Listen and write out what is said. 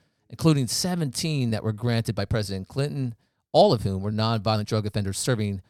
including 17 that were granted by President Clinton. All of whom were nonviolent drug offenders serving